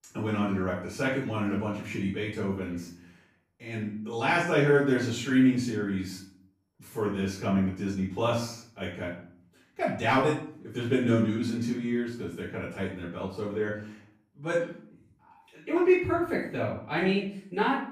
and went on to direct the second one and a bunch of shitty beethoven's and last i heard there's a streaming series for this coming to disney plus i kind, kind of doubt it if there's been no news in two years because they're kind of tightening their belts over there but mm-hmm. It would be perfect, though. I mean, not